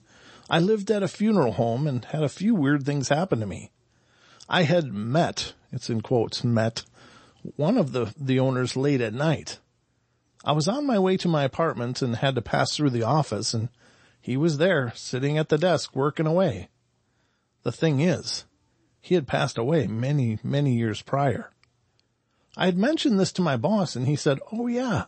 I lived at a funeral home and had a few weird things happen to me. I had met, it's in quotes, met. One of the, the owners late at night. I was on my way to my apartment and had to pass through the office and he was there, sitting at the desk, working away. The thing is, he had passed away many, many years prior. I had mentioned this to my boss and he said, Oh, yeah,